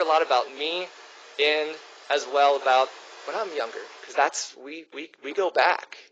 a lot about me, and as well about when I'm younger, because that's we we we go back.